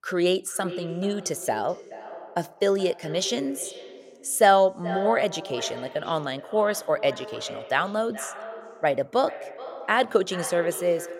create something new to sell, affiliate commissions sell more education like an online course or educational downloads, write a book, add coaching services